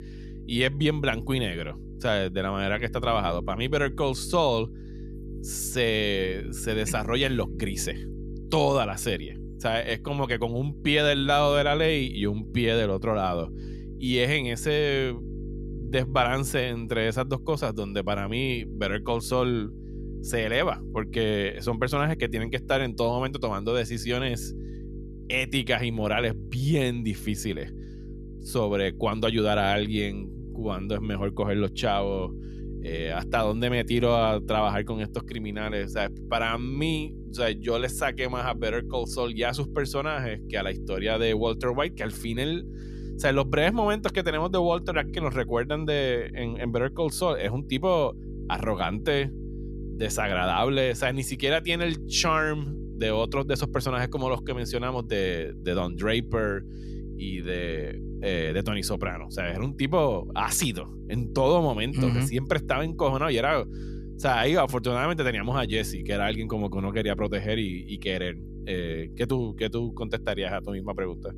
y es bien blanco y negro o sea de la manera que está trabajado para mí better call Saul se se desarrolla en los grises toda la serie o sea es como que con un pie del lado de la ley y un pie del otro lado y es en ese desbalance entre esas dos cosas donde para mí Better Call Saul se eleva. Porque son personajes que tienen que estar en todo momento tomando decisiones éticas y morales bien difíciles sobre cuándo ayudar a alguien, cuándo es mejor coger los chavos, eh, hasta dónde me tiro a trabajar con estos criminales. O sea, para mí, o sea, yo le saqué más a Better Call Saul y a sus personajes que a la historia de Walter White, que al final... O sea, los breves momentos que tenemos de Walter, que nos recuerdan de en, en Better Cold Soul, es un tipo arrogante, desagradable. O sea, ni siquiera tiene el charm de otros de esos personajes como los que mencionamos, de, de Don Draper y de, eh, de Tony Soprano. O sea, era un tipo ácido en todo momento, uh-huh. que siempre estaba encojonado. Y era, o sea, ahí afortunadamente teníamos a Jesse, que era alguien como que uno quería proteger y, y querer. Eh, ¿qué, tú, ¿Qué tú contestarías a tu misma pregunta?